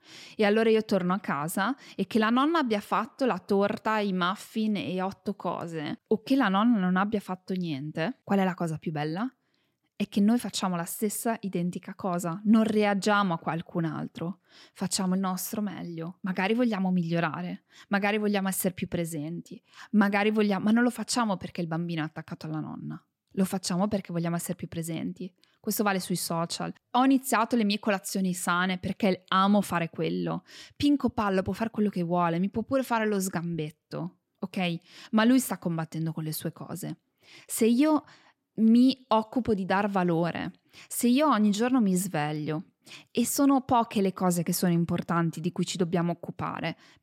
e allora io torno a casa e che la nonna abbia fatto la torta, i muffin e otto cose o che la nonna non abbia fatto niente qual è la cosa più bella? è che noi facciamo la stessa identica cosa non reagiamo a qualcun altro facciamo il nostro meglio magari vogliamo migliorare magari vogliamo essere più presenti magari vogliamo... ma non lo facciamo perché il bambino è attaccato alla nonna lo facciamo perché vogliamo essere più presenti questo vale sui social. Ho iniziato le mie colazioni sane perché amo fare quello. Pinco Pallo può fare quello che vuole, mi può pure fare lo sgambetto, ok? Ma lui sta combattendo con le sue cose. Se io mi occupo di dar valore, se io ogni giorno mi sveglio e sono poche le cose che sono importanti di cui ci dobbiamo occupare,